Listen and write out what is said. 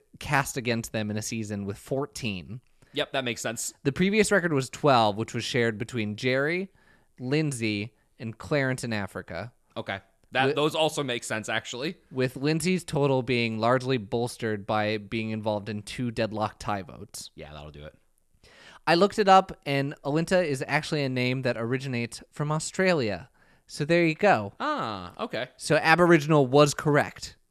cast against them in a season with fourteen. Yep, that makes sense. The previous record was 12, which was shared between Jerry, Lindsay, and Clarence in Africa. Okay. That, with, those also make sense, actually. With Lindsay's total being largely bolstered by being involved in two deadlock tie votes. Yeah, that'll do it. I looked it up, and Alinta is actually a name that originates from Australia. So there you go. Ah, okay. So Aboriginal was correct.